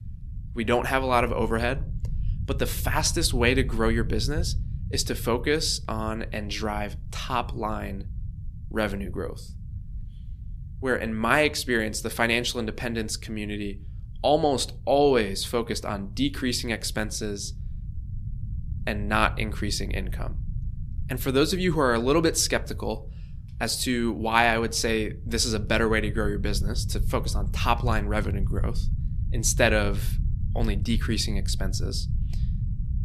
We don't have a lot of overhead, but the fastest way to grow your business. Is to focus on and drive top line revenue growth. Where, in my experience, the financial independence community almost always focused on decreasing expenses and not increasing income. And for those of you who are a little bit skeptical as to why I would say this is a better way to grow your business, to focus on top line revenue growth instead of only decreasing expenses.